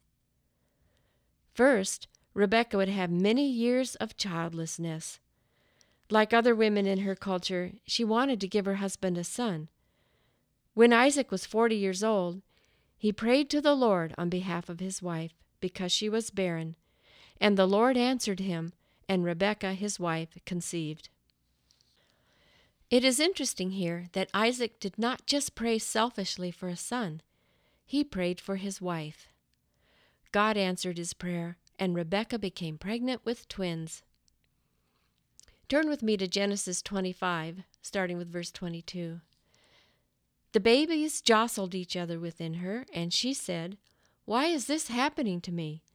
First, Rebecca would have many years of childlessness. Like other women in her culture, she wanted to give her husband a son. When Isaac was forty years old, he prayed to the Lord on behalf of his wife because she was barren, and the Lord answered him, and Rebekah his wife conceived. It is interesting here that Isaac did not just pray selfishly for a son, he prayed for his wife. God answered his prayer, and Rebekah became pregnant with twins. Turn with me to Genesis 25, starting with verse 22 the babies jostled each other within her and she said why is this happening to me